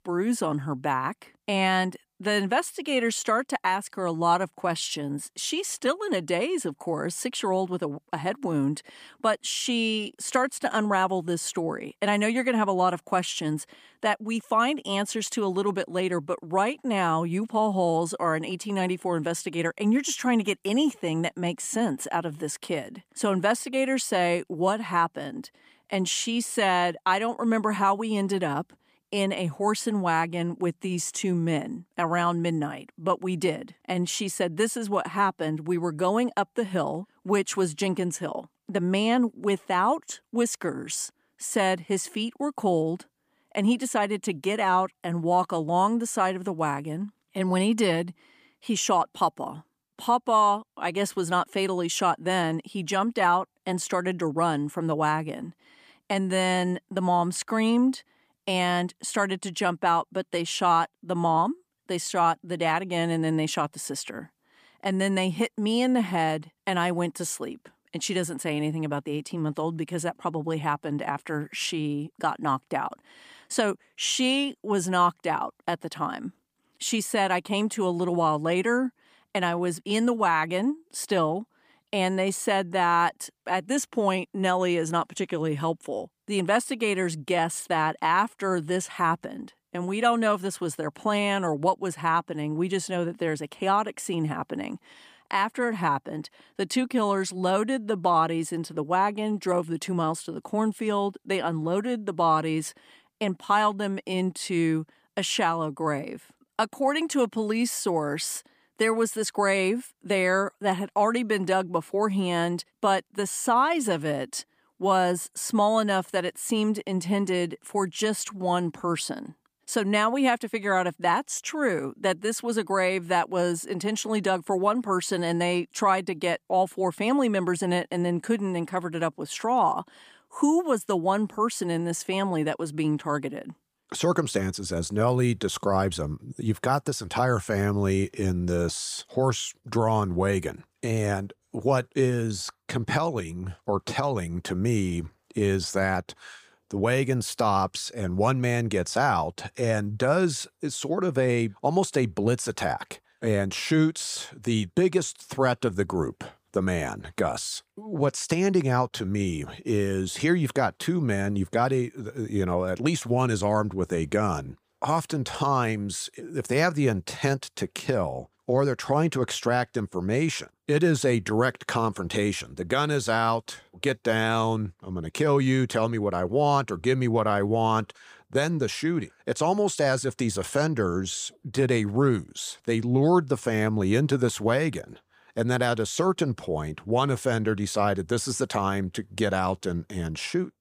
bruise on her back and the investigators start to ask her a lot of questions. She's still in a daze, of course, six year old with a, a head wound, but she starts to unravel this story. And I know you're going to have a lot of questions that we find answers to a little bit later, but right now, you, Paul Holes, are an 1894 investigator, and you're just trying to get anything that makes sense out of this kid. So investigators say, What happened? And she said, I don't remember how we ended up. In a horse and wagon with these two men around midnight, but we did. And she said, This is what happened. We were going up the hill, which was Jenkins Hill. The man without whiskers said his feet were cold and he decided to get out and walk along the side of the wagon. And when he did, he shot Papa. Papa, I guess, was not fatally shot then. He jumped out and started to run from the wagon. And then the mom screamed. And started to jump out, but they shot the mom, they shot the dad again, and then they shot the sister. And then they hit me in the head, and I went to sleep. And she doesn't say anything about the 18 month old because that probably happened after she got knocked out. So she was knocked out at the time. She said, I came to a little while later, and I was in the wagon still. And they said that at this point, Nellie is not particularly helpful. The investigators guess that after this happened, and we don't know if this was their plan or what was happening, we just know that there's a chaotic scene happening. After it happened, the two killers loaded the bodies into the wagon, drove the two miles to the cornfield. They unloaded the bodies and piled them into a shallow grave. According to a police source, there was this grave there that had already been dug beforehand, but the size of it was small enough that it seemed intended for just one person. So now we have to figure out if that's true that this was a grave that was intentionally dug for one person and they tried to get all four family members in it and then couldn't and covered it up with straw. Who was the one person in this family that was being targeted? Circumstances, as Nellie describes them, you've got this entire family in this horse-drawn wagon. And what is Compelling or telling to me is that the wagon stops and one man gets out and does sort of a almost a blitz attack and shoots the biggest threat of the group, the man, Gus. What's standing out to me is here you've got two men, you've got a, you know, at least one is armed with a gun. Oftentimes, if they have the intent to kill or they're trying to extract information, it is a direct confrontation. The gun is out, get down, I'm gonna kill you, tell me what I want or give me what I want. Then the shooting. It's almost as if these offenders did a ruse, they lured the family into this wagon. And then at a certain point, one offender decided this is the time to get out and, and shoot